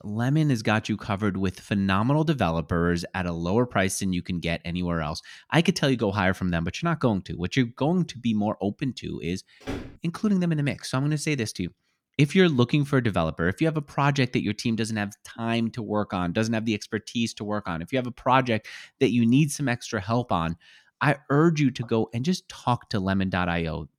lemon has got you covered with phenomenal developers at a lower price than you can get anywhere else i could tell you go hire from them but you're not going to what you're going to be more open to is including them in the mix so i'm going to say this to you if you're looking for a developer, if you have a project that your team doesn't have time to work on, doesn't have the expertise to work on, if you have a project that you need some extra help on, I urge you to go and just talk to Lemon.io.